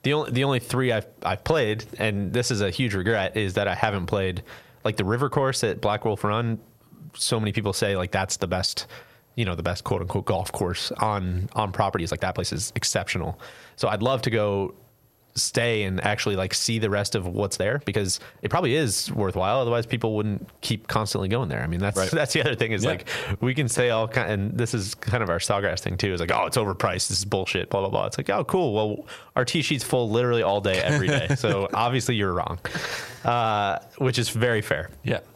The only the only three I've I've played, and this is a huge regret, is that I haven't played like the river course at Black Wolf Run. So many people say like that's the best, you know, the best quote unquote golf course on on property. Is like that place is exceptional. So I'd love to go, stay, and actually like see the rest of what's there because it probably is worthwhile. Otherwise, people wouldn't keep constantly going there. I mean, that's that's the other thing is like we can say all kind, and this is kind of our Sawgrass thing too. Is like oh, it's overpriced. This is bullshit. Blah blah blah. It's like oh, cool. Well. Our T sheet's full literally all day, every day. So obviously, you're wrong, uh, which is very fair. Yeah.